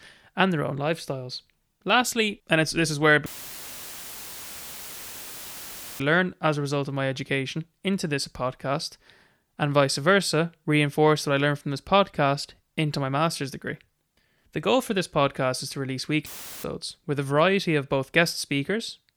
and their own lifestyles Lastly, and it's, this is where it becomes I learn as a result of my education into this podcast, and vice versa, reinforce what I learn from this podcast into my master's degree. The goal for this podcast is to release weekly episodes with a variety of both guest speakers